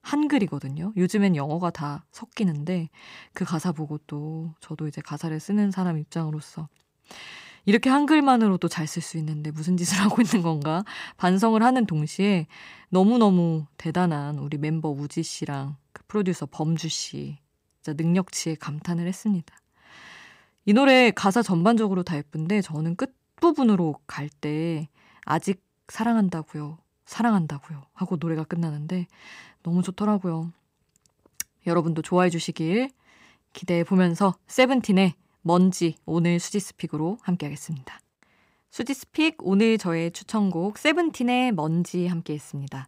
한글이거든요. 요즘엔 영어가 다 섞이는데 그 가사 보고 또 저도 이제 가사를 쓰는 사람 입장으로서 이렇게 한글만으로도 잘쓸수 있는데 무슨 짓을 하고 있는 건가 반성을 하는 동시에 너무 너무 대단한 우리 멤버 우지 씨랑 그 프로듀서 범주 씨 진짜 능력치에 감탄을 했습니다. 이 노래 가사 전반적으로 다 예쁜데 저는 끝 부분으로 갈때 아직 사랑한다고요. 사랑한다고요 하고 노래가 끝나는데 너무 좋더라고요. 여러분도 좋아해 주시길 기대해 보면서 세븐틴의 먼지 오늘 수지 스픽으로 함께하겠습니다. 수지스픽, 오늘 저의 추천곡 세븐틴의 먼지 함께 했습니다.